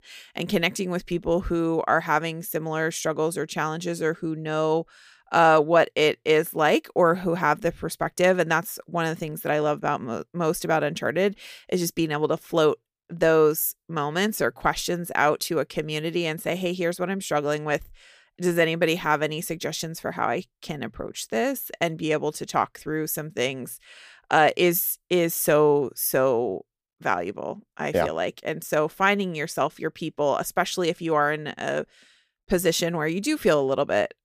and connecting with people who are having similar struggles or challenges or who know uh what it is like or who have the perspective and that's one of the things that i love about mo- most about uncharted is just being able to float those moments or questions out to a community and say hey here's what i'm struggling with does anybody have any suggestions for how i can approach this and be able to talk through some things uh is is so so valuable i yeah. feel like and so finding yourself your people especially if you are in a position where you do feel a little bit